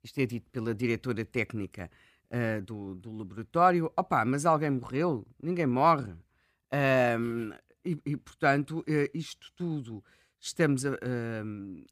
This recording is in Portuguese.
Isto é dito pela diretora técnica uh, do, do laboratório: opa mas alguém morreu, ninguém morre. Uh, e, e, portanto, uh, isto tudo. Estamos a,